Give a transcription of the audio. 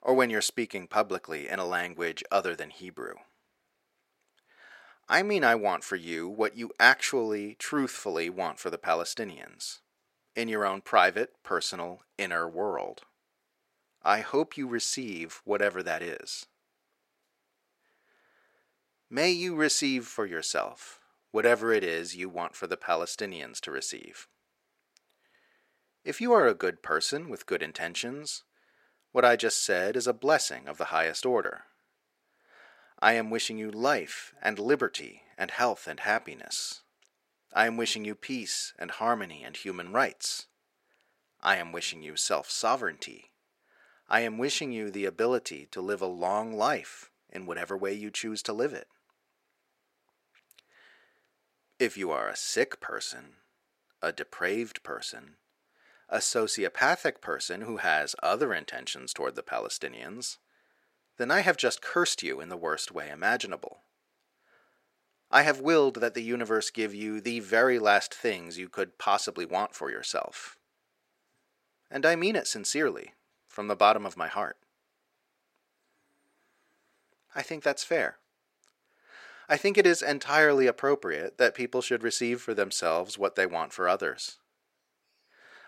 Or when you're speaking publicly in a language other than Hebrew. I mean, I want for you what you actually, truthfully want for the Palestinians, in your own private, personal, inner world. I hope you receive whatever that is. May you receive for yourself whatever it is you want for the Palestinians to receive. If you are a good person with good intentions, what I just said is a blessing of the highest order. I am wishing you life and liberty and health and happiness. I am wishing you peace and harmony and human rights. I am wishing you self sovereignty. I am wishing you the ability to live a long life in whatever way you choose to live it. If you are a sick person, a depraved person, a sociopathic person who has other intentions toward the Palestinians, then I have just cursed you in the worst way imaginable. I have willed that the universe give you the very last things you could possibly want for yourself. And I mean it sincerely, from the bottom of my heart. I think that's fair. I think it is entirely appropriate that people should receive for themselves what they want for others.